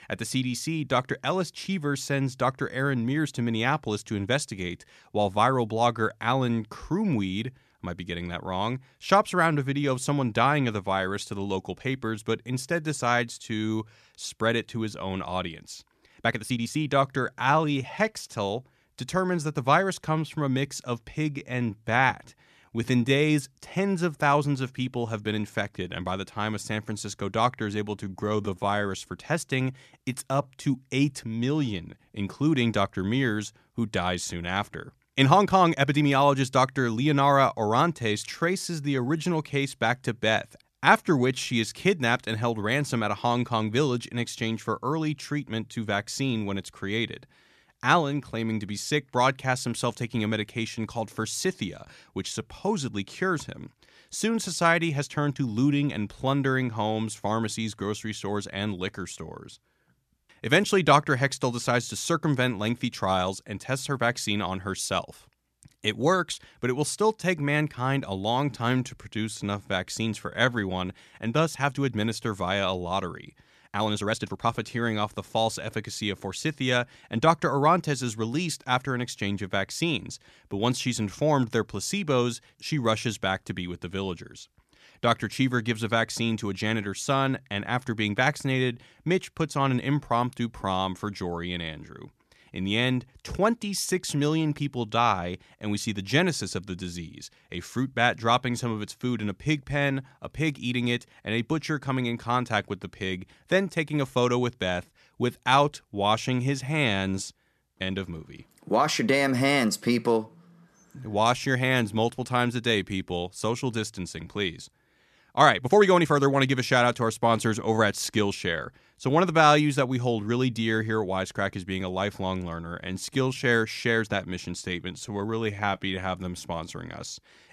At the CDC, Dr. Ellis Cheever sends Dr. Aaron Mears to Minneapolis to investigate, while viral blogger Alan Krumweed might be getting that wrong, shops around a video of someone dying of the virus to the local papers, but instead decides to spread it to his own audience. Back at the CDC, Dr. Ali Hextel determines that the virus comes from a mix of pig and bat. Within days, tens of thousands of people have been infected, and by the time a San Francisco doctor is able to grow the virus for testing, it's up to 8 million, including Dr. Mears, who dies soon after. In Hong Kong, epidemiologist Dr. Leonora Orantes traces the original case back to Beth, after which, she is kidnapped and held ransom at a Hong Kong village in exchange for early treatment to vaccine when it's created. Alan, claiming to be sick, broadcasts himself taking a medication called Forsythia, which supposedly cures him. Soon, society has turned to looting and plundering homes, pharmacies, grocery stores, and liquor stores. Eventually, Dr. Hextel decides to circumvent lengthy trials and tests her vaccine on herself. It works, but it will still take mankind a long time to produce enough vaccines for everyone and thus have to administer via a lottery. Alan is arrested for profiteering off the false efficacy of Forsythia, and Dr. Arantes is released after an exchange of vaccines. But once she's informed they're placebos, she rushes back to be with the villagers. Dr. Cheever gives a vaccine to a janitor's son, and after being vaccinated, Mitch puts on an impromptu prom for Jory and Andrew. In the end, 26 million people die and we see the genesis of the disease, a fruit bat dropping some of its food in a pig pen, a pig eating it, and a butcher coming in contact with the pig, then taking a photo with Beth without washing his hands. End of movie. Wash your damn hands, people. Wash your hands multiple times a day, people. Social distancing, please. All right, before we go any further, I want to give a shout out to our sponsors over at Skillshare. So, one of the values that we hold really dear here at Wisecrack is being a lifelong learner, and Skillshare shares that mission statement, so we're really happy to have them sponsoring us.